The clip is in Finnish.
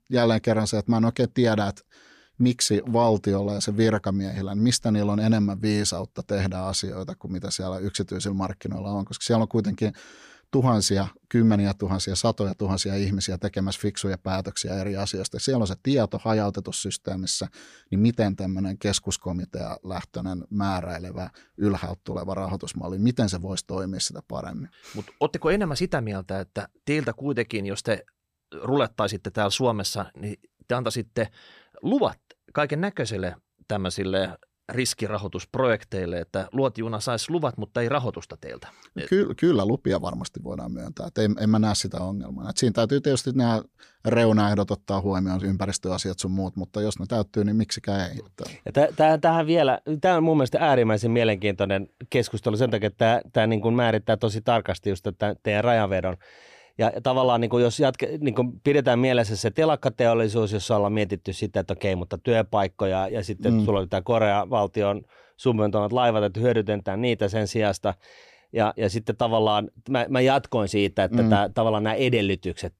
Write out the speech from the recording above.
jälleen kerran se, että mä en oikein tiedä, että miksi valtiolla ja se virkamiehillä, niin mistä niillä on enemmän viisautta tehdä asioita kuin mitä siellä yksityisillä markkinoilla on, koska siellä on kuitenkin tuhansia, kymmeniä tuhansia, satoja tuhansia ihmisiä tekemässä fiksuja päätöksiä eri asioista. Siellä on se tieto hajautetussysteemissä, niin miten tämmöinen keskuskomitea lähtöinen määräilevä ylhäältä tuleva rahoitusmalli, miten se voisi toimia sitä paremmin. Mutta otteko enemmän sitä mieltä, että teiltä kuitenkin, jos te rulettaisitte täällä Suomessa, niin te antaisitte luvat kaiken näköisille tämmöisille riskirahoitusprojekteille, että luotijuna saisi luvat, mutta ei rahoitusta teiltä. Ky- kyllä lupia varmasti voidaan myöntää, että em, en mä näe sitä ongelmaa. Siinä täytyy tietysti nämä reunaehdot ottaa huomioon, ympäristöasiat sun muut, mutta jos ne täyttyy, niin miksikään ei. Että... Ja tä- täh- vielä, tämä on mun mielestä äärimmäisen mielenkiintoinen keskustelu sen takia, että tämä, tämä niin kuin määrittää tosi tarkasti just tämän teidän rajanvedon. Ja tavallaan, niin kuin jos jatke, niin kuin pidetään mielessä se telakkateollisuus, jossa ollaan mietitty sitä, että okei, mutta työpaikkoja, ja sitten mm. sulla on tämä Korea-valtion laivat, että hyödytetään niitä sen sijasta. Ja, ja sitten tavallaan, mä, mä jatkoin siitä, että mm. tämä, tavallaan nämä edellytykset